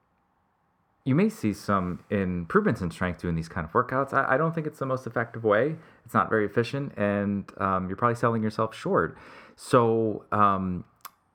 you may see some improvements in strength doing these kind of workouts i don't think it's the most effective way it's not very efficient and um, you're probably selling yourself short so um,